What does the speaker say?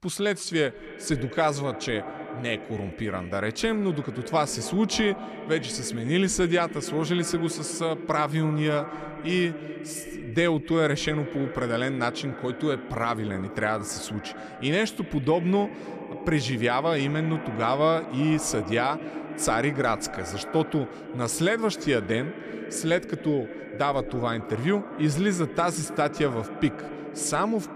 последствие се доказва, че не е корумпиран, да речем, но докато това се случи, вече са сменили съдята, сложили се го с правилния и делото е решено по определен начин, който е правилен и трябва да се случи. И нещо подобно преживява именно тогава и съдя Цариградска, защото на следващия ден, след като дава това интервю, излиза тази статия в ПИК. Само в